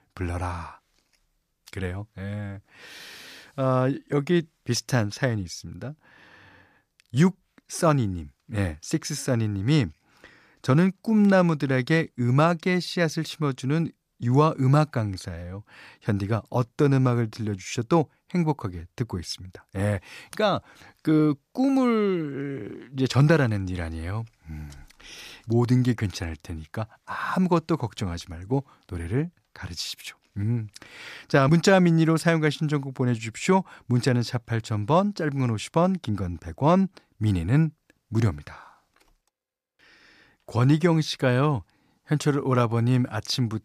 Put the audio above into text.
불러라. 그래요. 예. 아, 여기 비슷한 사연이 있습니다. 육 써니님, 6sunny님, 예, 식스 써니님이, 저는 꿈나무들에게 음악의 씨앗을 심어주는 유아 음악 강사예요. 현디가 어떤 음악을 들려주셔도 행복하게 듣고 있습니다. 예, 그니까, 그, 꿈을 이제 전달하는 일 아니에요. 음, 모든 게 괜찮을 테니까 아무것도 걱정하지 말고 노래를 가르치십시오. 음. 자 문자 민니로 사용하신 정국 보내주십시오. 문자는 48,000번, 짧은 건 50원, 긴건 100원, 민니는 무료입니다. 권희경 씨가요, 현철오라버님